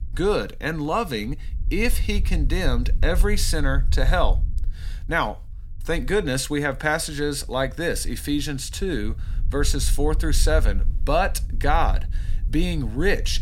good, and loving. If he condemned every sinner to hell. Now, thank goodness we have passages like this Ephesians 2, verses 4 through 7. But God, being rich